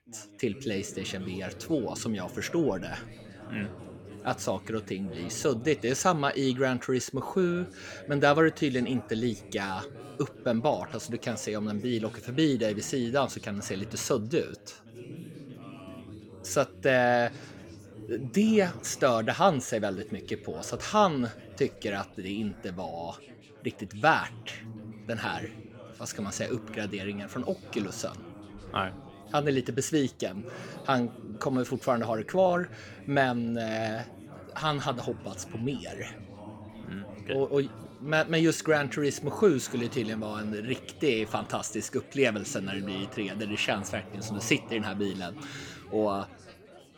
till Playstation VR 2 som jag förstår det. Mm. Att saker och ting blir suddigt. Det är samma i Grand Turismo 7, men där var det tydligen inte lika uppenbart. Alltså du kan se om en bil åker förbi dig vid sidan så kan den se lite suddig ut. Så att eh, det störde han sig väldigt mycket på, så att han tycker att det inte var riktigt värt den här, vad ska man säga, uppgraderingen från Oculusen. Nej. Han är lite besviken. Han kommer fortfarande ha det kvar, men eh, han hade hoppats på mer. Mm, okay. och, och, men just Grand Turismo 7 skulle ju tydligen vara en riktig fantastisk upplevelse när det blir i 3D. Det känns verkligen som du sitter i den här bilen. Och,